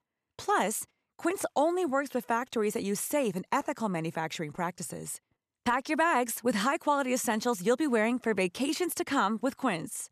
Plus, Quince only works with factories that use safe and ethical manufacturing practices. Pack your bags with high-quality essentials you'll be wearing for vacations to come with Quince.